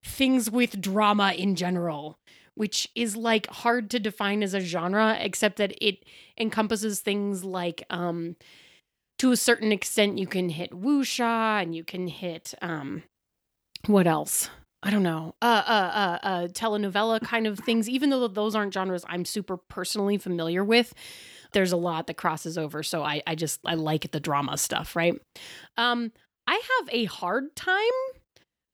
things with drama in general which is, like, hard to define as a genre, except that it encompasses things like, um, to a certain extent, you can hit wuxia, and you can hit, um, what else? I don't know, a uh, uh, uh, uh, telenovela kind of things. Even though those aren't genres I'm super personally familiar with, there's a lot that crosses over, so I, I just, I like the drama stuff, right? Um, I have a hard time,